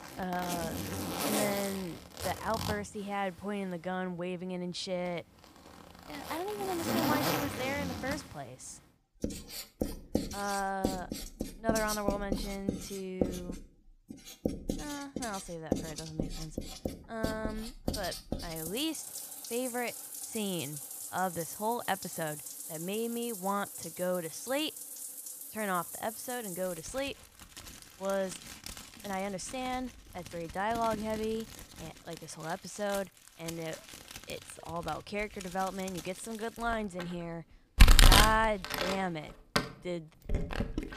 and then the outburst he had, pointing the gun, waving it, and shit. I don't even understand why she was there in the first place. Uh, another honorable mention to. Uh, no, I'll save that for it doesn't make sense. Um, but my least favorite scene of this whole episode that made me want to go to sleep. Turn off the episode and go to sleep. Was and I understand that's very dialogue heavy, and like this whole episode, and it, it's all about character development. You get some good lines in here, but god damn it, did